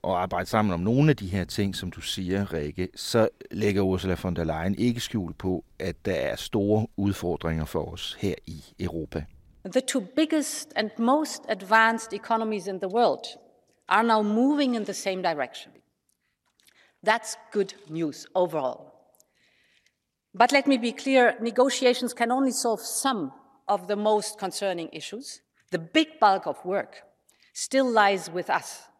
at arbejde sammen om nogle af de her ting, som du siger, Rikke, så lægger Ursula von der Leyen ikke skjult på, at der er store udfordringer for os her i Europa. The two biggest and most advanced economies in the world are now moving in the same direction. That's good news overall. But let me be clear, negotiations can only solve some of the most concerning issues. The big bulk of work still lies with us